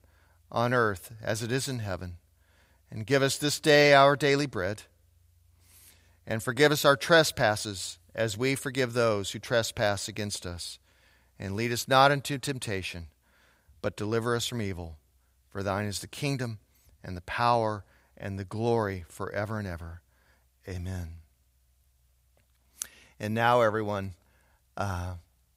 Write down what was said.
on earth as it is in heaven. And give us this day our daily bread, and forgive us our trespasses as we forgive those who trespass against us. And lead us not into temptation, but deliver us from evil. For thine is the kingdom and the power and the glory forever and ever. Amen. And now, everyone, uh,